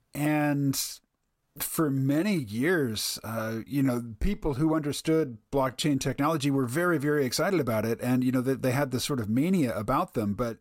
and for many years, uh, you know, people who understood blockchain technology were very, very excited about it, and you know that they, they had this sort of mania about them. But